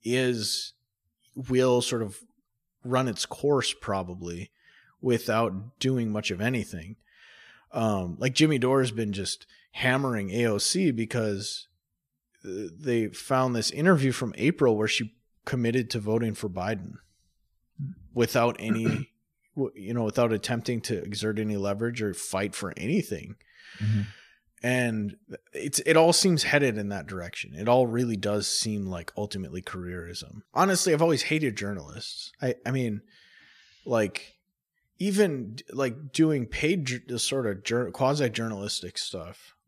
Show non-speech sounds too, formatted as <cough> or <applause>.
is, will sort of run its course probably without doing much of anything. Um, like Jimmy Dore has been just hammering AOC because they found this interview from April where she committed to voting for Biden without any. <clears throat> you know without attempting to exert any leverage or fight for anything mm-hmm. and it's it all seems headed in that direction it all really does seem like ultimately careerism honestly i've always hated journalists i i mean like even like doing paid sort of jur- quasi journalistic stuff